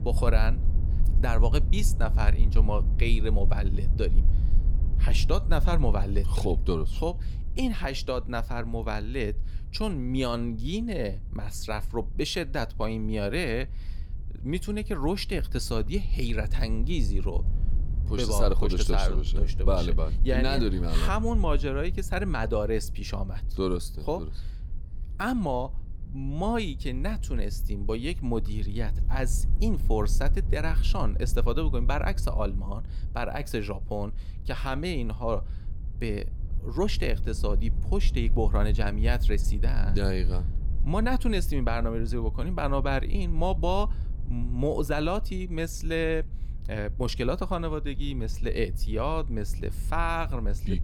بخورن در واقع 20 نفر اینجا ما غیر مولد داریم 80 نفر مولد خب درست خب این 80 نفر مولد چون میانگین مصرف رو به شدت پایین میاره میتونه که رشد اقتصادی حیرت انگیزی رو پشت ببا... سر خودش داشته داشت باشه, داشت بله, بله, بله بله. یعنی همون بله. ماجرایی که سر مدارس پیش آمد درسته. خب درسته, اما مایی که نتونستیم با یک مدیریت از این فرصت درخشان استفاده بکنیم برعکس آلمان برعکس ژاپن که همه اینها به رشد اقتصادی پشت یک بحران جمعیت رسیدن دقیقا ما نتونستیم این برنامه روزی بکنیم بنابراین ما با معضلاتی مثل مشکلات خانوادگی مثل اعتیاد مثل فقر مثل